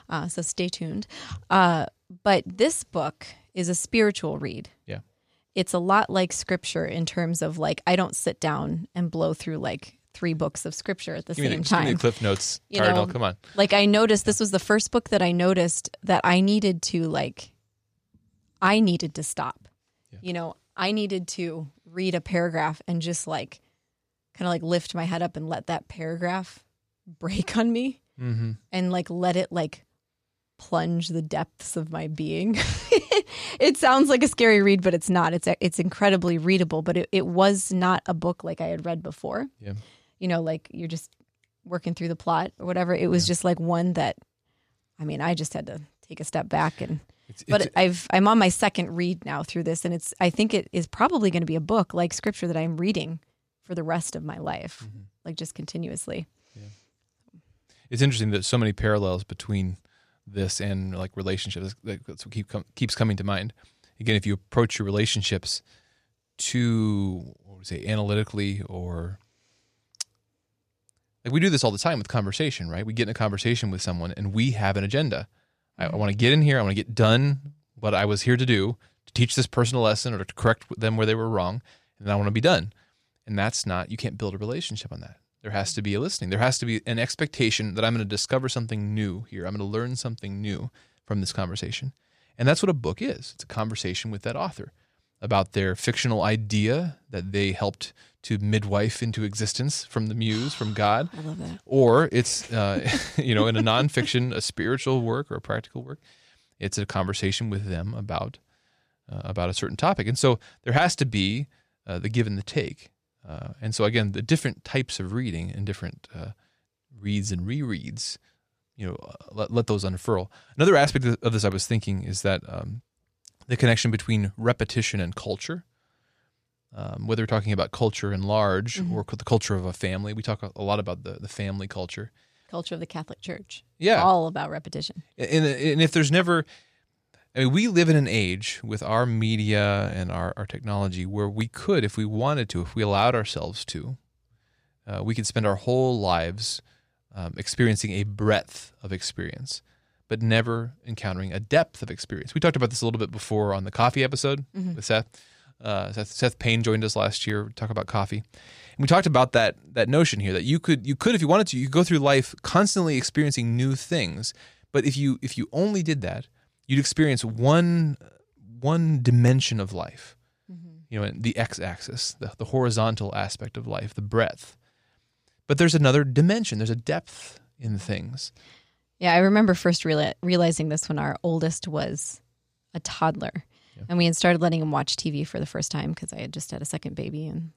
uh, so stay tuned. Uh, but this book is a spiritual read. Yeah, it's a lot like scripture in terms of like I don't sit down and blow through like three books of scripture at the you same mean, time. Mean the cliff notes, Cardinal. You know, come on. Like I noticed, yeah. this was the first book that I noticed that I needed to like, I needed to stop. Yeah. You know, I needed to read a paragraph and just like kind of like lift my head up and let that paragraph break on me mm-hmm. and like let it like plunge the depths of my being. it sounds like a scary read, but it's not. It's a, it's incredibly readable. But it, it was not a book like I had read before. Yeah. You know, like you're just working through the plot or whatever. It was yeah. just like one that I mean, I just had to take a step back and it's, but it's, I've I'm on my second read now through this and it's I think it is probably gonna be a book like scripture that I'm reading for the rest of my life mm-hmm. like just continuously yeah. it's interesting that so many parallels between this and like relationships that keep com- keeps coming to mind again if you approach your relationships to what would say analytically or like we do this all the time with conversation right we get in a conversation with someone and we have an agenda i, I want to get in here i want to get done what i was here to do to teach this person a lesson or to correct them where they were wrong and then i want to be done and that's not you can't build a relationship on that there has to be a listening there has to be an expectation that i'm going to discover something new here i'm going to learn something new from this conversation and that's what a book is it's a conversation with that author about their fictional idea that they helped to midwife into existence from the muse from god I love that. or it's uh, you know in a nonfiction a spiritual work or a practical work it's a conversation with them about uh, about a certain topic and so there has to be uh, the give and the take uh, and so, again, the different types of reading and different uh, reads and rereads, you know, uh, let, let those unfurl. Another aspect of this I was thinking is that um, the connection between repetition and culture, um, whether we're talking about culture in large mm-hmm. or the culture of a family, we talk a lot about the, the family culture, culture of the Catholic Church. Yeah. All about repetition. And, and if there's never. I mean, we live in an age with our media and our, our technology where we could, if we wanted to, if we allowed ourselves to, uh, we could spend our whole lives um, experiencing a breadth of experience, but never encountering a depth of experience. We talked about this a little bit before on the coffee episode mm-hmm. with Seth. Uh, Seth. Seth Payne joined us last year. to Talk about coffee. And We talked about that that notion here that you could you could, if you wanted to, you could go through life constantly experiencing new things, but if you if you only did that. You'd experience one, one dimension of life, mm-hmm. you know, the x-axis, the the horizontal aspect of life, the breadth. But there's another dimension. There's a depth in things. Yeah, I remember first reala- realizing this when our oldest was a toddler, yeah. and we had started letting him watch TV for the first time because I had just had a second baby, and